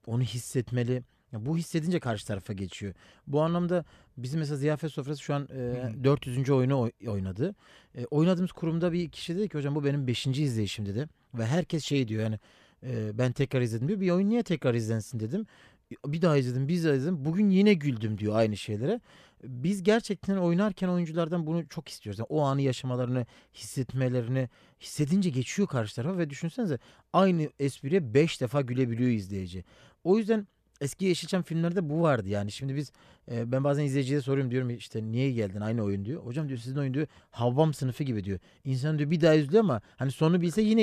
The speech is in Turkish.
onu hissetmeli. Yani bu hissedince karşı tarafa geçiyor. Bu anlamda... ...bizim mesela ziyafet sofrası şu an... E, ...400. oyunu oynadı. E, oynadığımız kurumda bir kişi dedi ki... ...hocam bu benim 5 izleyişim dedi. Evet. Ve herkes şey diyor yani... E, ...ben tekrar izledim diyor. Bir oyun niye tekrar izlensin dedim. Bir daha izledim, bir daha izledim. Bugün yine güldüm diyor aynı şeylere. Biz gerçekten oynarken oyunculardan bunu çok istiyoruz. Yani o anı yaşamalarını, hissetmelerini... ...hissedince geçiyor karşı tarafa. Ve düşünsenize... ...aynı espriye 5 defa gülebiliyor izleyici. O yüzden... Eski Yeşilçam filmlerde bu vardı yani. Şimdi biz ben bazen izleyiciye soruyorum diyorum işte niye geldin aynı oyun diyor. Hocam diyor sizin oyun diyor havvam sınıfı gibi diyor. İnsan diyor bir daha izliyor ama hani sonu bilse